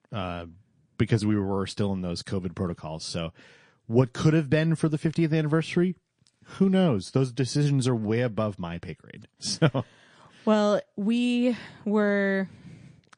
because we were still in those COVID protocols. So, what could have been for the 50th anniversary? Who knows? Those decisions are way above my pay grade. So, well, we were.